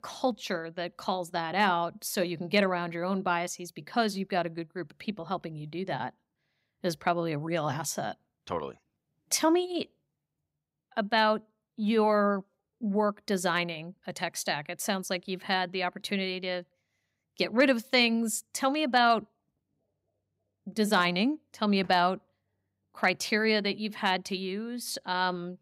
culture that calls that out so you can get around your own biases because you've got a good group of people helping you do that is probably a real asset totally Tell me about your work designing a tech stack it sounds like you've had the opportunity to get rid of things Tell me about Designing, tell me about criteria that you've had to use. Um,